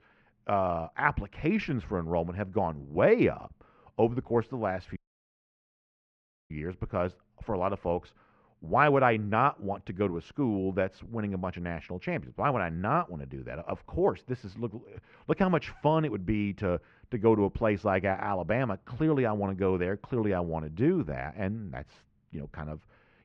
uh, applications for enrollment have gone way up over the course of the last few years because for a lot of folks, why would I not want to go to a school that's winning a bunch of national championships? Why would I not want to do that? Of course, this is look, look how much fun it would be to, to go to a place like Alabama. Clearly, I want to go there. Clearly I want to do that. And that's, you know, kind, of,